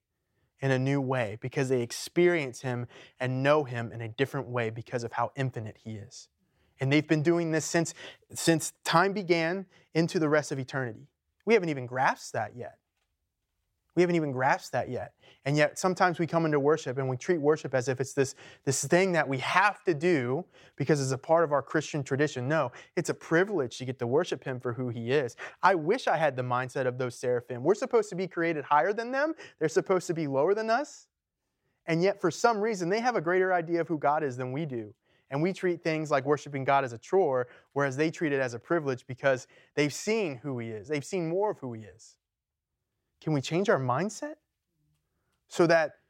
in a new way because they experience Him and know Him in a different way because of how infinite He is. And they've been doing this since, since time began into the rest of eternity. We haven't even grasped that yet. We haven't even grasped that yet. And yet, sometimes we come into worship and we treat worship as if it's this, this thing that we have to do because it's a part of our Christian tradition. No, it's a privilege to get to worship Him for who He is. I wish I had the mindset of those seraphim. We're supposed to be created higher than them, they're supposed to be lower than us. And yet, for some reason, they have a greater idea of who God is than we do. And we treat things like worshiping God as a chore, whereas they treat it as a privilege because they've seen who he is. They've seen more of who he is. Can we change our mindset so that